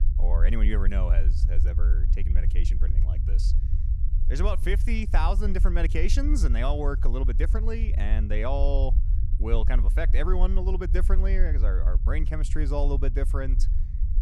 or anyone you ever know, has, has ever taken medication for anything like this. There's about 50,000 different medications, and they all work a little bit differently, and they all will kind of affect everyone a little bit differently because our, our brain chemistry is all a little bit different.